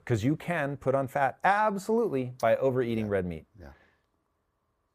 you can put on fat absolutely by overeating yeah. red meat. Yeah.